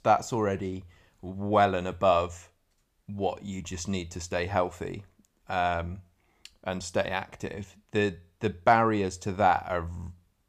that's already well and above what you just need to stay healthy um, and stay active. the The barriers to that are